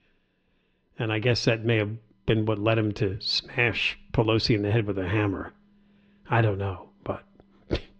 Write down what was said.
And I guess that may have been what led him to smash Pelosi in the head with a hammer. I don't know, but.